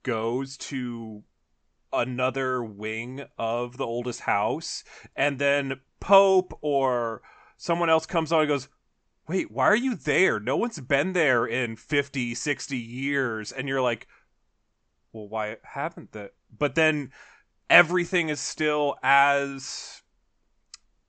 goes to another wing of the oldest house and then Pope or someone else comes on and goes wait why are you there no one's been there in 50 60 years and you're like well why haven't that but then everything is still as